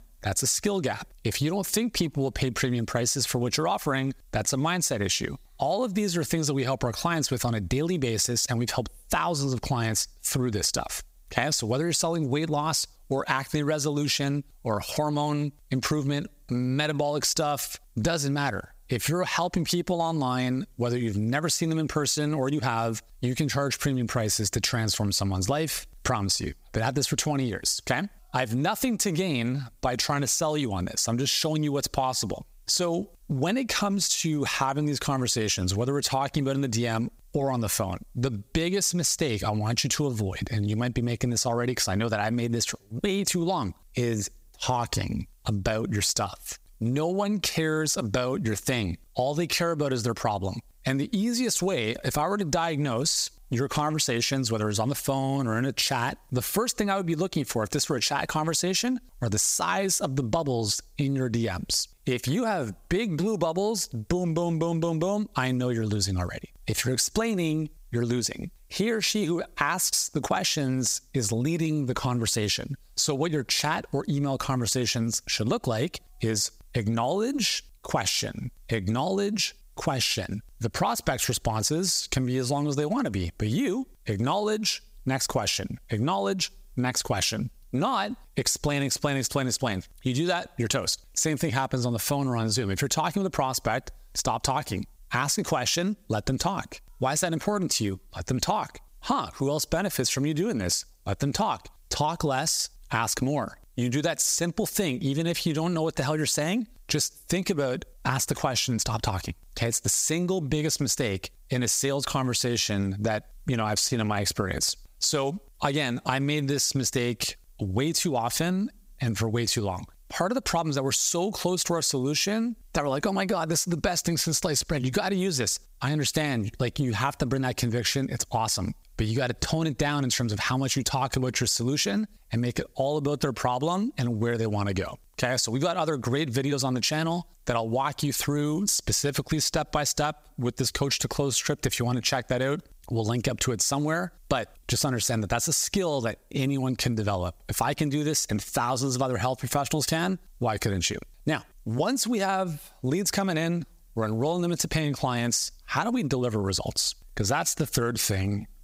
that's a skill gap. If you don't think people will pay premium prices for what you're offering, that's a mindset issue. All of these are things that we help our clients with on a daily basis, and we've helped thousands of clients through this stuff. Okay? So whether you're selling weight loss or acne resolution or hormone improvement, metabolic stuff, doesn't matter. If you're helping people online, whether you've never seen them in person or you have, you can charge premium prices to transform someone's life. Promise you. I've been at this for 20 years. Okay. I've nothing to gain by trying to sell you on this. I'm just showing you what's possible. So when it comes to having these conversations, whether we're talking about in the DM. Or on the phone the biggest mistake i want you to avoid and you might be making this already because i know that i made this for way too long is talking about your stuff no one cares about your thing all they care about is their problem and the easiest way if i were to diagnose your conversations whether it's on the phone or in a chat the first thing i would be looking for if this were a chat conversation are the size of the bubbles in your dms if you have big blue bubbles boom boom boom boom boom i know you're losing already if you're explaining, you're losing. He or she who asks the questions is leading the conversation. So, what your chat or email conversations should look like is acknowledge, question, acknowledge, question. The prospect's responses can be as long as they want to be, but you acknowledge, next question, acknowledge, next question, not explain, explain, explain, explain. You do that, you're toast. Same thing happens on the phone or on Zoom. If you're talking with a prospect, stop talking ask a question let them talk why is that important to you let them talk huh who else benefits from you doing this let them talk talk less ask more you do that simple thing even if you don't know what the hell you're saying just think about ask the question and stop talking okay it's the single biggest mistake in a sales conversation that you know i've seen in my experience so again i made this mistake way too often and for way too long part of the problems that we're so close to our solution that we're like oh my god this is the best thing since sliced bread you got to use this i understand like you have to bring that conviction it's awesome but you got to tone it down in terms of how much you talk about your solution and make it all about their problem and where they want to go okay so we've got other great videos on the channel that i'll walk you through specifically step by step with this coach to close script if you want to check that out We'll link up to it somewhere, but just understand that that's a skill that anyone can develop. If I can do this and thousands of other health professionals can, why couldn't you? Now, once we have leads coming in, we're enrolling them into paying clients, how do we deliver results? Because that's the third thing